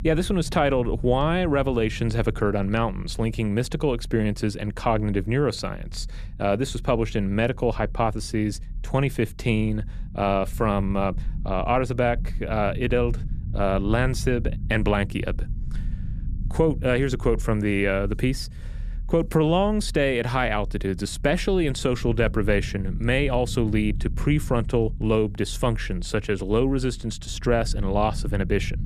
yeah, this one was titled "Why Revelations Have Occurred on Mountains: Linking Mystical Experiences and Cognitive Neuroscience." Uh, this was published in Medical Hypotheses twenty fifteen uh, from uh, uh Ideld. Uh, Lancib and Blankiab. Quote: uh, Here's a quote from the uh, the piece. Quote: Prolonged stay at high altitudes, especially in social deprivation, may also lead to prefrontal lobe dysfunction, such as low resistance to stress and loss of inhibition.